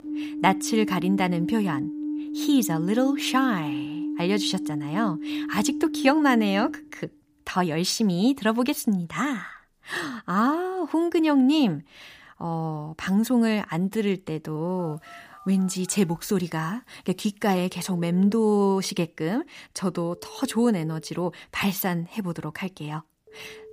낯을 가린다는 표현. He's a little shy. 알려주셨잖아요. 아직도 기억나네요. 크크. 더 열심히 들어보겠습니다. 아, 홍근영님. 어, 방송을 안 들을 때도 왠지 제 목소리가 그러니까 귀가에 계속 맴도시게끔 저도 더 좋은 에너지로 발산해보도록 할게요.